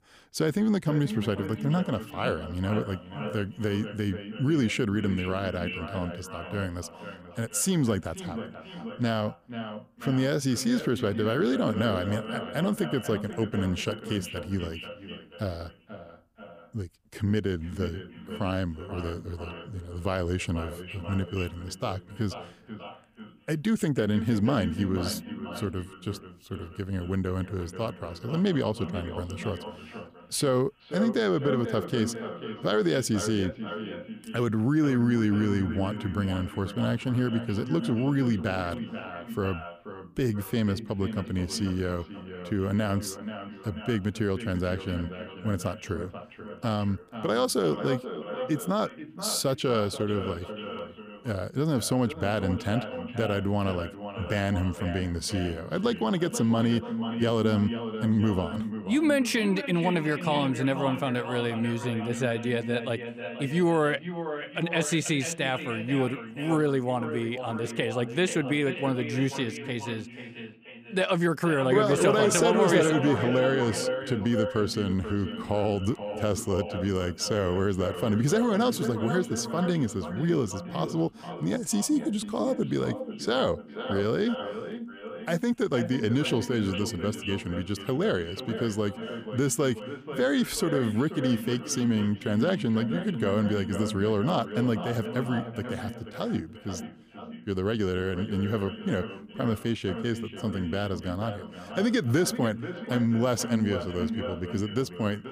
So I think, from the company's perspective, like they're not going to fire him, you know, but like they they they really should read him the riot act and tell him to stop doing this. And it seems like that's happened now. From the SEC's perspective, I really don't know. I mean, I, I don't think it's like an open and shut case that he like, uh, like committed the crime or the or the you know the violation of of manipulating the stock because, I do think that in his mind he was sort of just sort of giving a window into his thought process and maybe also trying to burn the shorts. So I think they have a bit of a tough case. If I were the SEC, I would really, really, really want to bring an enforcement action here because it looks really bad for a. Big famous public company CEO to announce a big material transaction when it's not true. Um, but I also like, it's not such a sort of like, uh, it doesn't have so much bad intent that I'd want to like ban him from being the CEO. I'd like want to get some money, yell at him, and move on. You mentioned in one of your columns, and everyone found it really amusing this idea that like if you were. An SEC staffer, you would really want to be on this case. Like this would be like one of the juiciest cases of your career. Like, well, it would be so what fun. I said so what was that said? it would be hilarious to be the person who called Tesla to be like, "So, where is that funding?" Because everyone else was like, "Where is this funding? Is this real? Is this possible?" And the SEC could just call up and be like, "So, really." I think that, like, the initial stages of this investigation would be just hilarious because, like, this, like, very sort of rickety, fake-seeming transaction, like, you could go and be like, is this real or not? And, like, they have every, like, they have to tell you because you're the regulator and, and you have a, you know, prima facie case that something bad has gone on here. I think at this point, I'm less envious of those people because at this point,